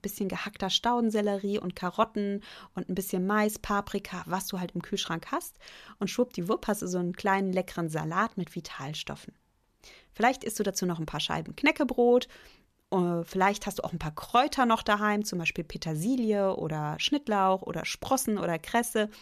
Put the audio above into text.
bisschen gehackter Staudensellerie und Karotten und ein bisschen Mais, Paprika, was du halt im Kühlschrank hast. Und schwuppdiwupp hast du so einen kleinen leckeren Salat mit Vitalstoffen. Vielleicht isst du dazu noch ein paar Scheiben Knäckebrot. Vielleicht hast du auch ein paar Kräuter noch daheim, zum Beispiel Petersilie oder Schnittlauch oder Sprossen oder Kresse.